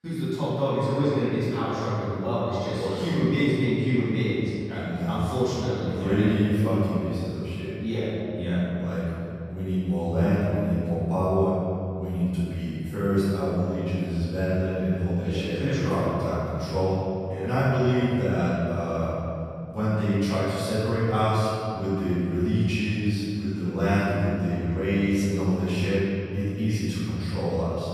the top dog it's always going to be its power struggle in the world it's just human beings being human beings and, uh, unfortunately really yeah. fucking pieces of shit yeah yeah like we need more land we need more power we need to be first our religion is better and all that yeah. shit control. every fucking time control yeah. And I believe that uh, when they try to separate us with the religions, with the land, with the race, and all this shit, it's easy to control us,